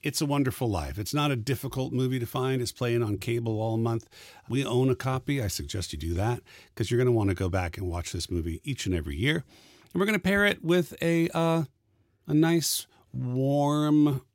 it's a wonderful life. It's not a difficult movie to find. It's playing on cable all month. We own a copy. I suggest you do that because you're going to want to go back and watch this movie each and every year. And we're going to pair it with a uh, a nice warm